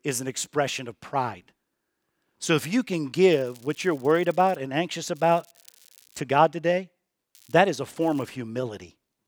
is an expression of pride. So if you can give what you're worried about and anxious about to God today, that is a form of humility